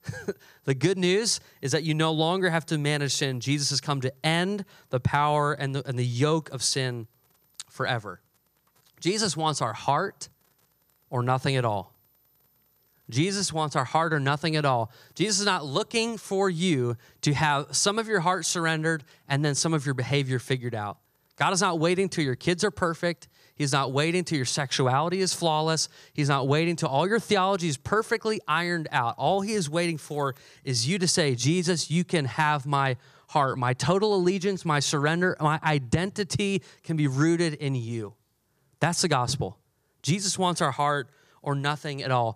the good news is that you no longer have to manage sin. Jesus has come to end the power and the, and the yoke of sin forever. Jesus wants our heart or nothing at all. Jesus wants our heart or nothing at all. Jesus is not looking for you to have some of your heart surrendered and then some of your behavior figured out. God is not waiting till your kids are perfect. He's not waiting till your sexuality is flawless. He's not waiting till all your theology is perfectly ironed out. All He is waiting for is you to say, Jesus, you can have my heart, my total allegiance, my surrender, my identity can be rooted in you. That's the gospel. Jesus wants our heart. Or nothing at all.